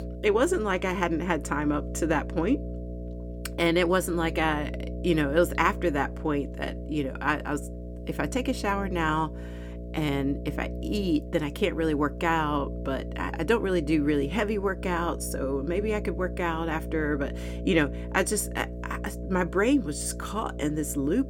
It wasn't like I hadn't had time up to that point. And it wasn't like I, you know, it was after that point that, you know, I, I was, if I take a shower now and if I eat, then I can't really work out. But I, I don't really do really heavy workouts. So maybe I could work out after. But, you know, I just, I, I, my brain was just caught in this